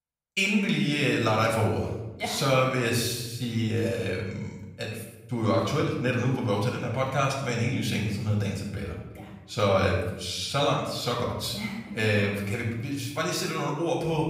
inden vi lige lader dig få ordet, ja. så vil jeg sige, øh, at du er jo aktuel netop nu, hvor vi optager den her podcast med en helt ny single, som hedder Dance It Better. Ja. Så, øh, så langt, så godt. øh, kan vi, hvis vi bare lige sætter nogle ord på